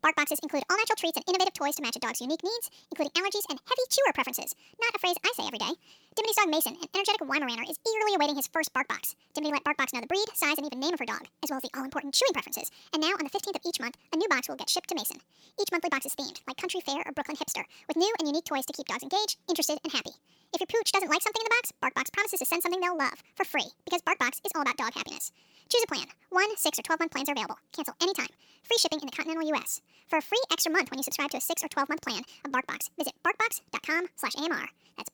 Bark Boxes include all-natural treats and innovative toys to match a dog's unique needs, including allergies and heavy chewer preferences. Not a phrase I say every day. Dimity's dog Mason, an energetic Weimaraner, is eagerly awaiting his first Bark Box. Dimity let Bark Box know the breed, size, and even name of her dog, as well as the all-important chewing preferences. And now, on the fifteenth of each month, a new box will get shipped to Mason. Each monthly box is themed, like country fair or Brooklyn hipster, with new and unique toys to keep dogs engaged, interested and happy. If your pooch doesn't like something in the box, BarkBox promises to send something they'll love for free because BarkBox is all about dog happiness. Choose a plan. 1, 6 or 12 month plans are available. Cancel anytime. Free shipping in the continental US. For a free extra month when you subscribe to a six or twelve month plan of BarkBox, visit BarkBox.com AMR. That's